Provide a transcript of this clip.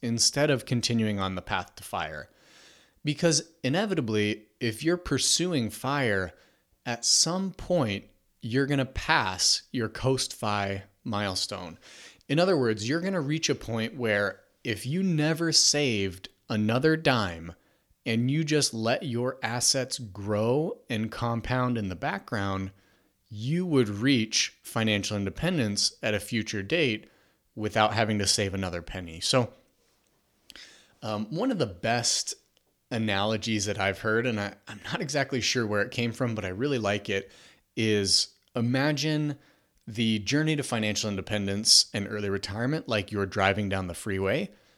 instead of continuing on the path to fire. Because inevitably, if you're pursuing fire, at some point you're gonna pass your Coast Fi milestone. In other words, you're gonna reach a point where if you never saved another dime and you just let your assets grow and compound in the background, you would reach financial independence at a future date without having to save another penny so um, one of the best analogies that i've heard and I, i'm not exactly sure where it came from but i really like it is imagine the journey to financial independence and early retirement like you're driving down the freeway